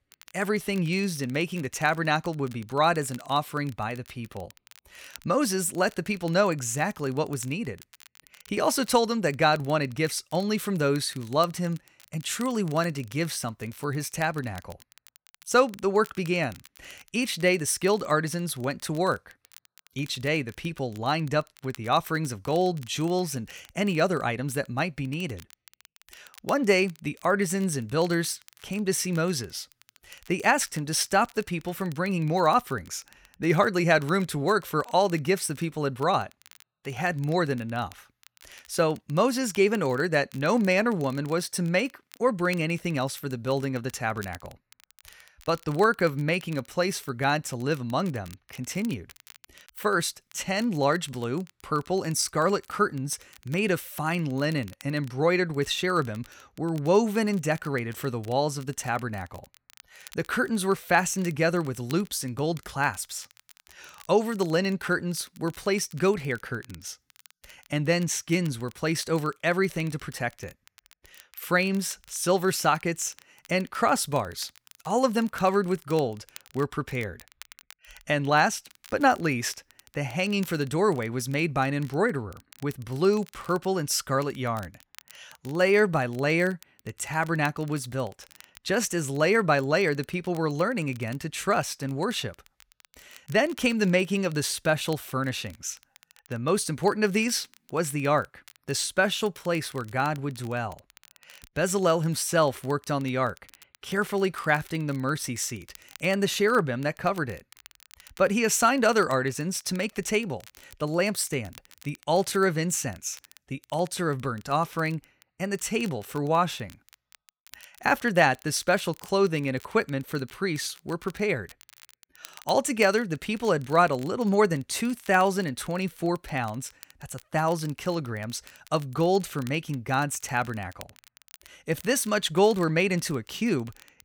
Everything used in making the tabernacle would be brought as an offering by the people. Moses let the people know exactly what was needed. He also told them that God wanted gifts only from those who loved him and truly wanted to give something for his tabernacle. So the work began. Each day the skilled artisans went to work. Each day the people lined up with the offerings of gold, jewels, and any other items that might be needed. One day the artisans and builders came to see Moses. They asked him to stop the people from bringing more offerings. They hardly had room to work for all the gifts the people had brought, they had more than enough. So Moses gave an order that no man or woman was to make or bring anything else for the building of the tabernacle. But the work of making a place for God to live among them continued. First, ten large blue, purple, and scarlet curtains made of fine linen and embroidered with cherubim were woven and decorated for the walls of the tabernacle. The curtains were fastened together with loops and gold clasps. Over the linen curtains were placed goat hair curtains. And then skins were placed over everything to protect it. Frames, silver sockets, and crossbars, all of them covered with gold, were prepared. And last but not least, the hanging for the doorway was made by an embroiderer with blue, purple, and scarlet yarn. Layer by layer, the tabernacle was built, just as layer by layer, the people were learning again to trust and worship. Then came the making of the special furnishings. The most important of these was the ark, the special place where God would dwell. Bezalel himself worked on the ark, carefully crafting the mercy seat and the cherubim that covered it. But he assigned other artisans to make the table, the lampstand, the altar of incense, the altar of burnt offering, and the table for washing. After that, the special clothing and equipment for the priests were prepared. Altogether, the people had brought a little more than two thousand and twenty four pounds that's a thousand kilograms of gold for making god's tabernacle. If this much gold were made into a cube,